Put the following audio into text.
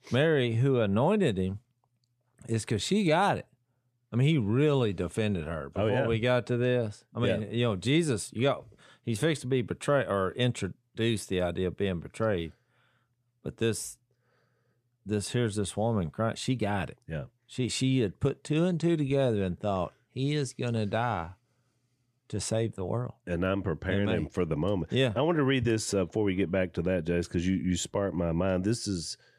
Mary, who anointed him, is because she got it. I mean, he really defended her before oh, yeah. we got to this. I mean, yeah. you know, Jesus, you got, he's fixed to be betrayed or introduced the idea of being betrayed. But this this here's this woman crying, she got it. Yeah. She she had put two and two together and thought he is gonna die. To save the world, and I'm preparing him for the moment. Yeah, I want to read this uh, before we get back to that, Jay, because you you sparked my mind. This is